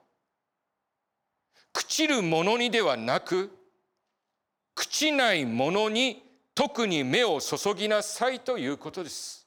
、朽ちるものにではなく、朽ちないものに特に目を注ぎなさいということです